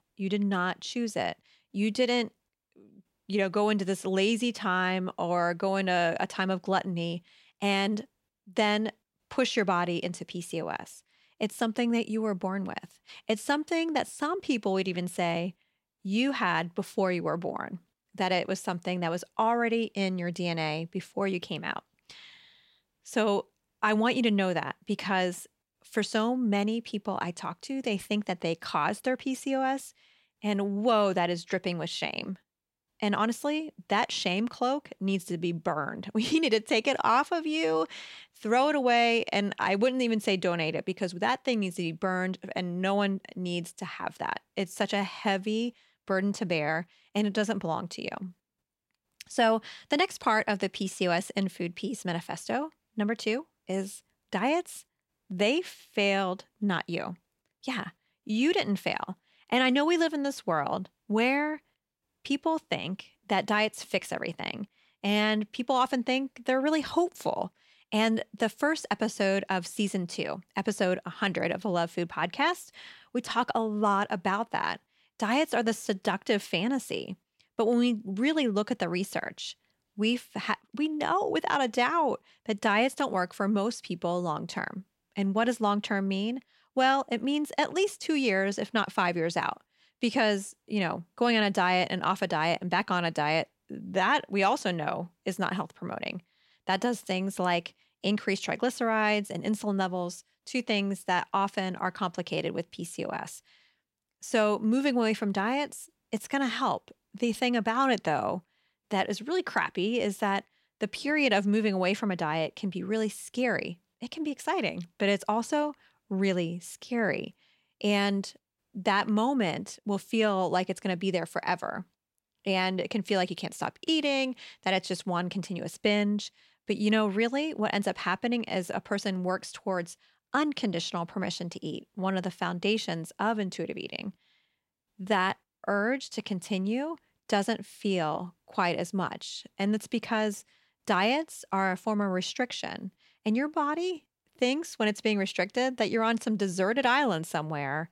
You did not choose it. You didn't you know go into this lazy time or go into a time of gluttony and then Push your body into PCOS. It's something that you were born with. It's something that some people would even say you had before you were born, that it was something that was already in your DNA before you came out. So I want you to know that because for so many people I talk to, they think that they caused their PCOS, and whoa, that is dripping with shame. And honestly, that shame cloak needs to be burned. We need to take it off of you, throw it away, and I wouldn't even say donate it because that thing needs to be burned and no one needs to have that. It's such a heavy burden to bear and it doesn't belong to you. So, the next part of the PCOS and food peace manifesto, number two, is diets, they failed, not you. Yeah, you didn't fail. And I know we live in this world where. People think that diets fix everything, and people often think they're really hopeful. And the first episode of season two, episode 100 of the Love Food Podcast, we talk a lot about that. Diets are the seductive fantasy. But when we really look at the research, we've ha- we know without a doubt that diets don't work for most people long term. And what does long term mean? Well, it means at least two years, if not five years out because you know going on a diet and off a diet and back on a diet that we also know is not health promoting that does things like increase triglycerides and insulin levels two things that often are complicated with pcos so moving away from diets it's going to help the thing about it though that is really crappy is that the period of moving away from a diet can be really scary it can be exciting but it's also really scary and that moment will feel like it's going to be there forever. And it can feel like you can't stop eating, that it's just one continuous binge. But you know, really, what ends up happening is a person works towards unconditional permission to eat, one of the foundations of intuitive eating. That urge to continue doesn't feel quite as much. And that's because diets are a form of restriction. And your body thinks when it's being restricted that you're on some deserted island somewhere.